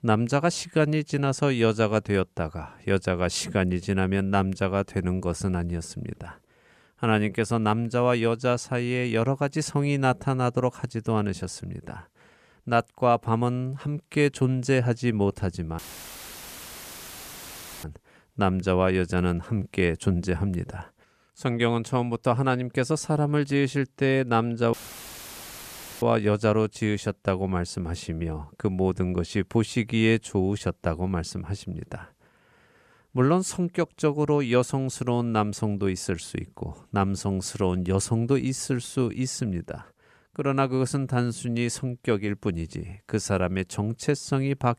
남자가 시간이 지나서 여자가 되었다가 여자가 시간이 지나면 남자가 되는 것은 아니었습니다. 하나님께서 남자와 여자 사이에 여러 가지 성이 나타나도록 하지도 않으셨습니다. 낮과 밤은 함께 존재하지 못하지만 남자와 여자는 함께 존재합니다. 성경은 처음부터 하나님께서 사람을 지으실 때 남자와 여자로 지으셨다고 말씀하시며 그 모든 것이 보시기에 좋으셨다고 말씀하십니다. 물론, 성격적으로 여성스러운 남성도 있을 수 있고, 남성스러운 여성도 있을 수 있습니다. 그러나 그것은 단순히 성격일 뿐이지, 그 사람의 정체성이